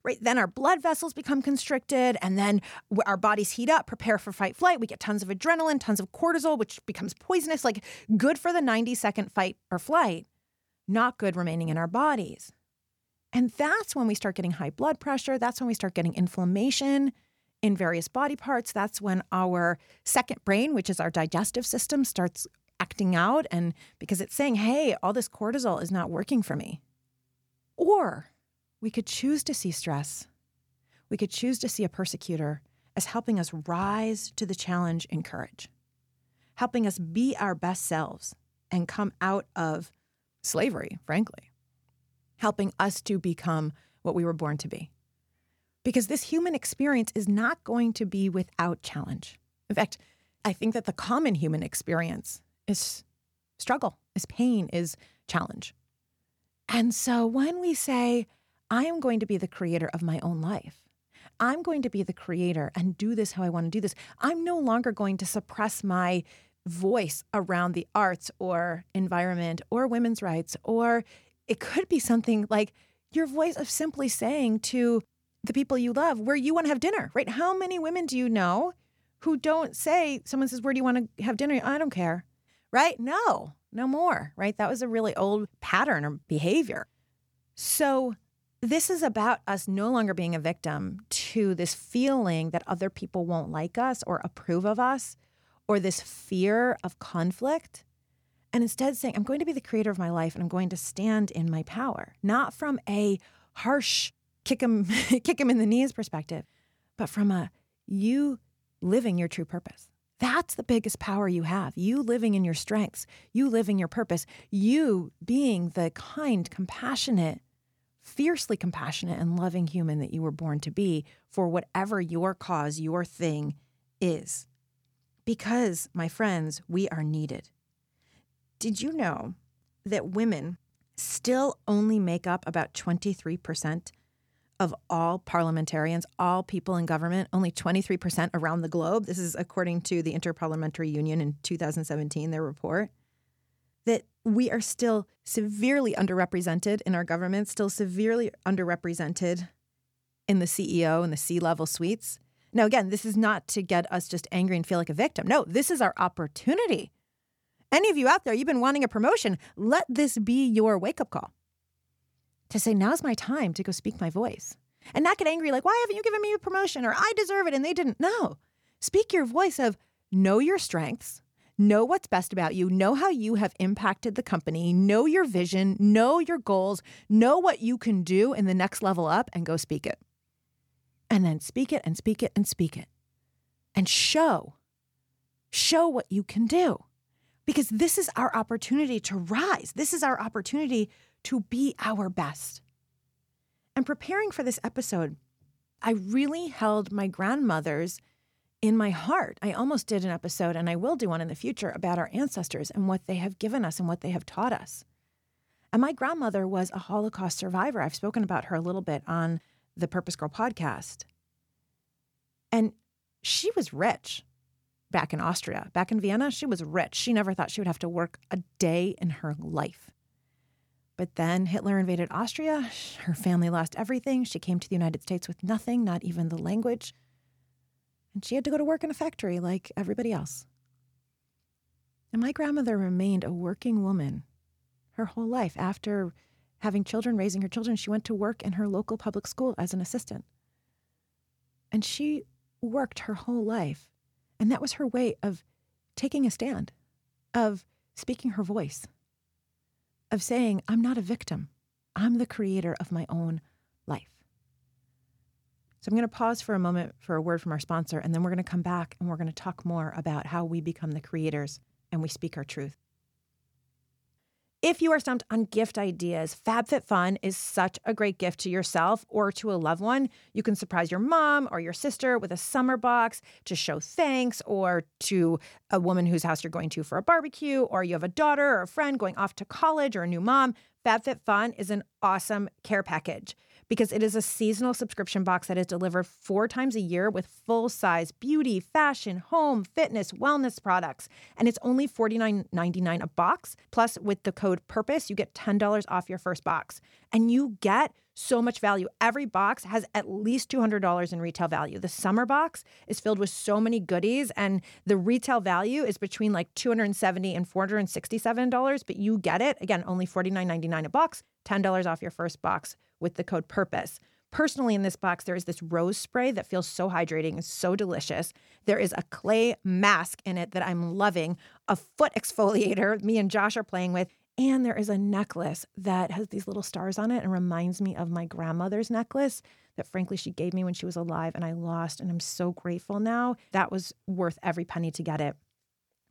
right? Then our blood vessels become constricted and then our bodies heat up, prepare for fight, flight. We get tons of adrenaline, tons of cortisol, which becomes poisonous. Like good for the 90 second fight or flight, not good remaining in our bodies. And that's when we start getting high blood pressure, that's when we start getting inflammation in various body parts, that's when our second brain, which is our digestive system starts acting out and because it's saying, "Hey, all this cortisol is not working for me." Or we could choose to see stress. We could choose to see a persecutor as helping us rise to the challenge and courage, helping us be our best selves and come out of slavery, frankly. Helping us to become what we were born to be. Because this human experience is not going to be without challenge. In fact, I think that the common human experience is struggle, is pain, is challenge. And so when we say, I am going to be the creator of my own life, I'm going to be the creator and do this how I want to do this, I'm no longer going to suppress my voice around the arts or environment or women's rights or. It could be something like your voice of simply saying to the people you love, where you want to have dinner, right? How many women do you know who don't say, someone says, where do you want to have dinner? I don't care, right? No, no more, right? That was a really old pattern or behavior. So this is about us no longer being a victim to this feeling that other people won't like us or approve of us or this fear of conflict and instead saying i'm going to be the creator of my life and i'm going to stand in my power not from a harsh kick him kick him in the knees perspective but from a you living your true purpose that's the biggest power you have you living in your strengths you living your purpose you being the kind compassionate fiercely compassionate and loving human that you were born to be for whatever your cause your thing is because my friends we are needed did you know that women still only make up about 23% of all parliamentarians, all people in government, only 23% around the globe? This is according to the Interparliamentary Union in 2017, their report. That we are still severely underrepresented in our government, still severely underrepresented in the CEO and the C level suites. Now, again, this is not to get us just angry and feel like a victim. No, this is our opportunity. Any of you out there you've been wanting a promotion, let this be your wake-up call. To say now's my time to go speak my voice. And not get angry like why haven't you given me a promotion or I deserve it and they didn't know. Speak your voice of know your strengths, know what's best about you, know how you have impacted the company, know your vision, know your goals, know what you can do in the next level up and go speak it. And then speak it and speak it and speak it. And show. Show what you can do. Because this is our opportunity to rise. This is our opportunity to be our best. And preparing for this episode, I really held my grandmothers in my heart. I almost did an episode, and I will do one in the future, about our ancestors and what they have given us and what they have taught us. And my grandmother was a Holocaust survivor. I've spoken about her a little bit on the Purpose Girl podcast. And she was rich. Back in Austria, back in Vienna, she was rich. She never thought she would have to work a day in her life. But then Hitler invaded Austria. Her family lost everything. She came to the United States with nothing, not even the language. And she had to go to work in a factory like everybody else. And my grandmother remained a working woman her whole life. After having children, raising her children, she went to work in her local public school as an assistant. And she worked her whole life. And that was her way of taking a stand, of speaking her voice, of saying, I'm not a victim. I'm the creator of my own life. So I'm going to pause for a moment for a word from our sponsor, and then we're going to come back and we're going to talk more about how we become the creators and we speak our truth. If you are stumped on gift ideas, FabFitFun is such a great gift to yourself or to a loved one. You can surprise your mom or your sister with a summer box to show thanks, or to a woman whose house you're going to for a barbecue, or you have a daughter or a friend going off to college or a new mom. FabFitFun is an awesome care package. Because it is a seasonal subscription box that is delivered four times a year with full size beauty, fashion, home, fitness, wellness products. And it's only $49.99 a box. Plus, with the code PURPOSE, you get $10 off your first box. And you get so much value. Every box has at least $200 in retail value. The summer box is filled with so many goodies, and the retail value is between like $270 and $467. But you get it again, only $49.99 a box. $10 off your first box with the code purpose. Personally in this box there is this rose spray that feels so hydrating and so delicious. There is a clay mask in it that I'm loving, a foot exfoliator me and Josh are playing with, and there is a necklace that has these little stars on it and reminds me of my grandmother's necklace that frankly she gave me when she was alive and I lost and I'm so grateful now. That was worth every penny to get it.